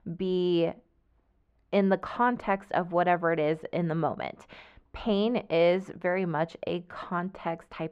be in the context of whatever it is in the moment. Pain is very much a context